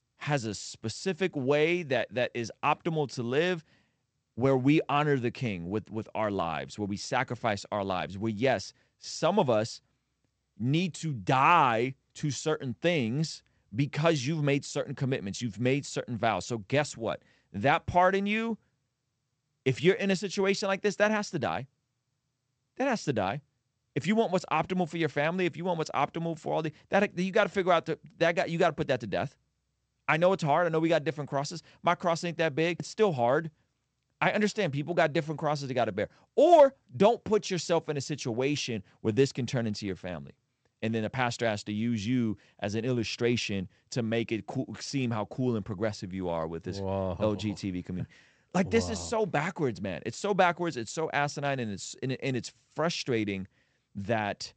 has a specific way that that is optimal to live where we honor the king with, with our lives where we sacrifice our lives where yes some of us need to die to certain things because you've made certain commitments you've made certain vows so guess what that part in you if you're in a situation like this that has to die that has to die if you want what's optimal for your family if you want what's optimal for all the that you gotta figure out the, that got, you gotta put that to death i know it's hard i know we got different crosses my cross ain't that big it's still hard I understand people got different crosses they got to bear. Or don't put yourself in a situation where this can turn into your family, and then a pastor has to use you as an illustration to make it co- seem how cool and progressive you are with this LG TV community. Like this Whoa. is so backwards, man. It's so backwards. It's so asinine, and it's and it's frustrating that